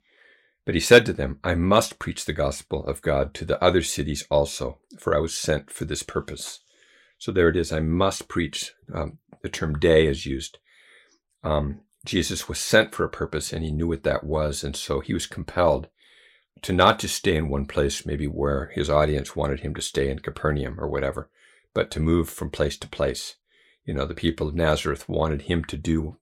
But he said to them, I must preach the gospel of God to the other cities also, for I was sent for this purpose. So, there it is. I must preach. Um, the term day is used. Um, Jesus was sent for a purpose, and he knew what that was. And so, he was compelled to not just stay in one place, maybe where his audience wanted him to stay in Capernaum or whatever, but to move from place to place. You know, the people of Nazareth wanted him to do